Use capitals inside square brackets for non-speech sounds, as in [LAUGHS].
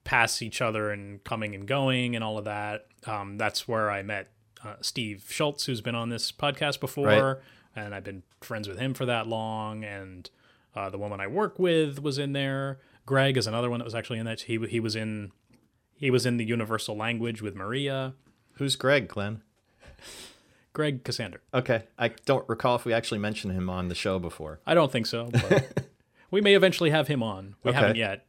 pass each other and coming and going and all of that. Um, that's where I met. Uh, Steve Schultz who's been on this podcast before right. and I've been friends with him for that long and uh, The woman I work with was in there. Greg is another one that was actually in that he, he was in He was in the universal language with Maria. Who's Greg Glenn? [LAUGHS] Greg Cassander. Okay. I don't recall if we actually mentioned him on the show before I don't think so but [LAUGHS] We may eventually have him on we okay. haven't yet.